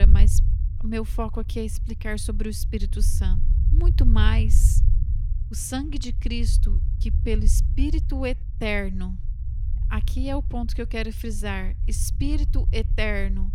mas meu foco aqui é explicar sobre o Espírito Santo muito mais o sangue de Cristo que pelo espírito eterno aqui é o ponto que eu quero frisar espírito eterno